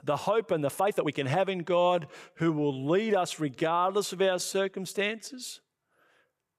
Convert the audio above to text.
the hope and the faith that we can have in God, who will lead us regardless of our circumstances?